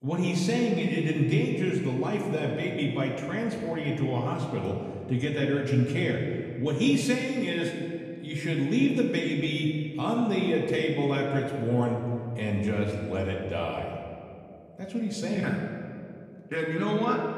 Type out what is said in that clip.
What he's saying, it endangers the life of that baby by transporting it to a hospital to get that urgent care. What he's saying is you should leave the baby on the table after it's born. And just let it die. That's what he's saying. Yeah, and you know what?